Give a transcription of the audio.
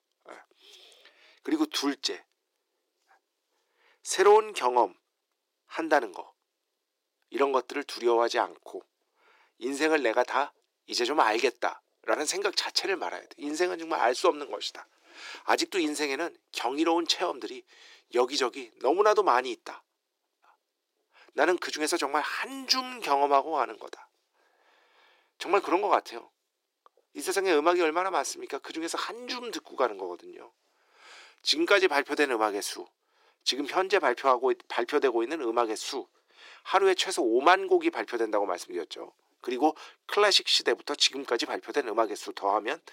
그리고 둘째 새로운 경험 한다는 거 이런 것들을 두려워하지 않고 인생을 내가 다 이제 좀 알겠다라는 생각 자체를 말해야 돼 인생은 정말 알수 없는 것이다 아직도 인생에는 경이로운 체험들이 여기저기 너무나도 많이 있다. 나는 그중에서 정말 한줌 경험하고 하는 거다. 정말 그런 것 같아요. 이 세상에 음악이 얼마나 많습니까? 그중에서 한줌 듣고 가는 거거든요. 지금까지 발표된 음악의 수, 지금 현재 발표하고, 발표되고 있는 음악의 수, 하루에 최소 5만 곡이 발표된다고 말씀드렸죠. 그리고 클래식 시대부터 지금까지 발표된 음악의 수를 더하면